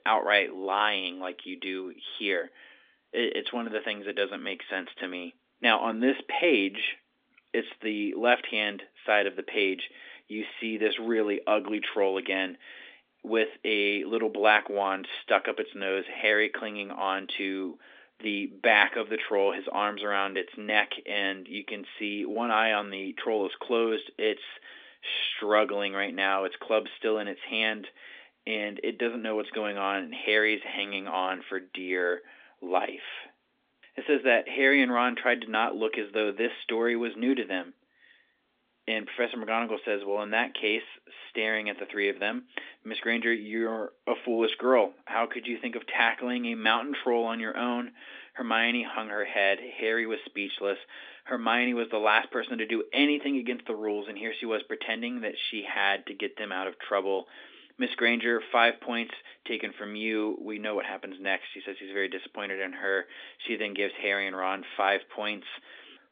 outright lying, like you do here? It's one of the things that doesn't make sense to me. Now, on this page, it's the left-hand side of the page. You see this really ugly troll again, with a little black wand stuck up its nose. Harry clinging onto the back of the troll, his arms around its neck, and you can see one eye on the troll is closed. It's struggling right now, its club's still in its hand, and it doesn't know what's going on, and Harry's hanging on for dear life. It says that Harry and Ron tried to not look as though this story was new to them. And Professor McGonagall says, Well in that case, staring at the three of them, Miss Granger, you're a foolish girl. How could you think of tackling a mountain troll on your own? Hermione hung her head. Harry was speechless. Hermione was the last person to do anything against the rules and here she was pretending that she had to get them out of trouble. Miss Granger, 5 points taken from you. We know what happens next. She says she's very disappointed in her. She then gives Harry and Ron 5 points.